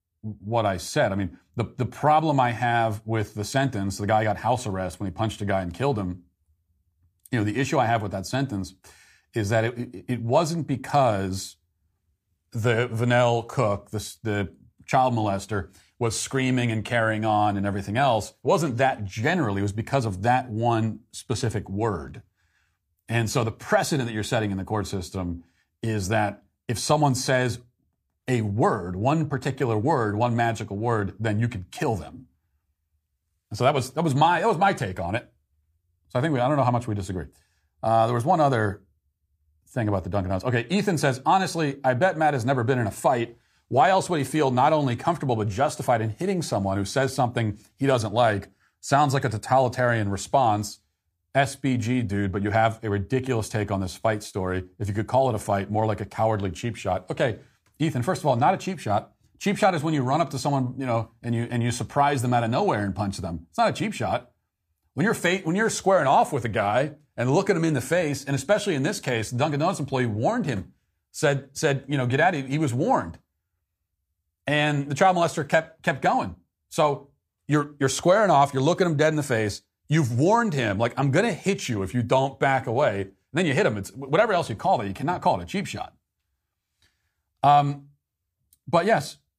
what I said. I mean, the the problem I have with the sentence, the guy got house arrest when he punched a guy and killed him. You know, the issue I have with that sentence is that it it, it wasn't because the vanel cook, the the child molester was screaming and carrying on and everything else it wasn't that generally it was because of that one specific word and so the precedent that you're setting in the court system is that if someone says a word one particular word one magical word then you can kill them and so that was that was my that was my take on it so i think we i don't know how much we disagree uh, there was one other thing about the Dunkin' Donuts. okay ethan says honestly i bet matt has never been in a fight why else would he feel not only comfortable, but justified in hitting someone who says something he doesn't like? Sounds like a totalitarian response. SBG, dude, but you have a ridiculous take on this fight story. If you could call it a fight, more like a cowardly cheap shot. Okay, Ethan, first of all, not a cheap shot. Cheap shot is when you run up to someone, you know, and you, and you surprise them out of nowhere and punch them. It's not a cheap shot. When you're fate, when you're squaring off with a guy and looking him in the face, and especially in this case, Duncan Donald's employee warned him, said, said, you know, get out of here. He was warned. And the child molester kept, kept going. So you're, you're squaring off, you're looking him dead in the face. You've warned him, like, I'm going to hit you if you don't back away. And then you hit him. It's Whatever else you call it, you cannot call it a cheap shot. Um, but yes,